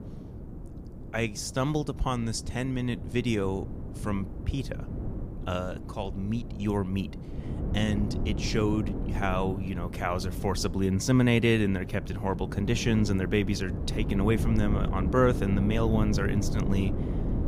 I stumbled upon this 10-minute video from Peter uh, called Meet Your Meat. And it showed how, you know, cows are forcibly inseminated and they're kept in horrible conditions and their babies are taken away from them on birth and the male ones are instantly,